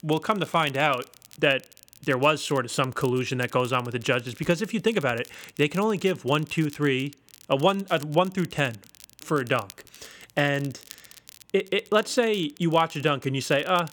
we'll come to find out that there was sort of some collusion that goes on with the judges because if you think about it, they can only give one, two, three, a one, a one through ten for a dunk, and it, it, let's say you watch a dunk and you say, uh,